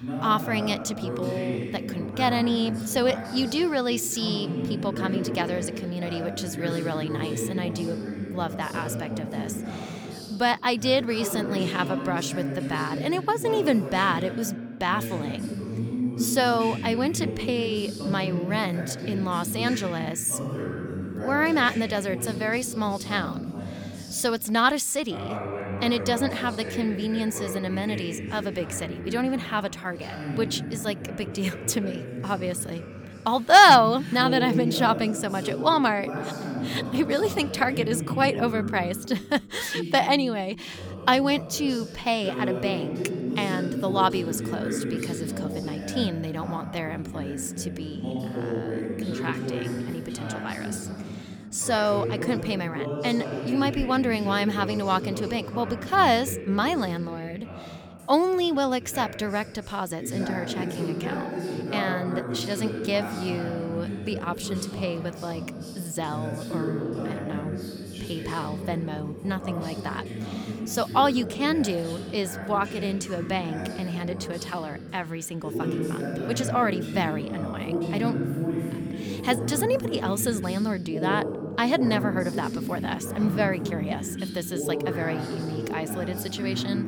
Offering it to people that couldn't get any. So, it, you do really see people coming together as a community, which is really, really nice. And I do love that aspect of this. But I did recently have a brush with the bad, and it wasn't even bad, it was baffling. So, I went to pay my rent in Los Angeles, where I'm at in the desert, it's a very small town. So, it's not a city. And it doesn't have the conveniences and amenities of a big city. We don't even have a Target, which is like a big deal to me, obviously. Although, now that I've been shopping so much at Walmart, I really think Target is quite overpriced. but anyway, I went to pay at a bank. And the lobby was closed because of COVID 19. They don't want their employees to be uh, contracting any potential virus. So I couldn't pay my rent. And you might be wondering why I'm having to walk into a bank. Well, because my landlord only will accept direct deposits into her checking account. And she doesn't give you the option to pay with like Zelle or, I don't know, paypal venmo nothing like that so all you can do is walk it into a bank and hand it to a teller every single fucking month which is already very annoying i don't has does anybody else's landlord do that i had never heard of that before this i'm very curious if this is like a very unique isolated situation